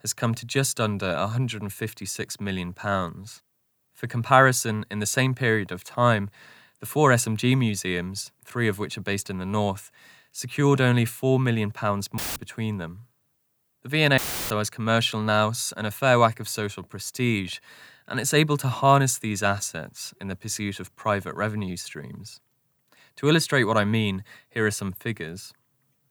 has come to just under £156 million. For comparison, in the same period of time, the four SMG museums, three of which are based in the north, secured only £4 million more between them the vna also has commercial nous and a fair whack of social prestige and it's able to harness these assets in the pursuit of private revenue streams to illustrate what i mean here are some figures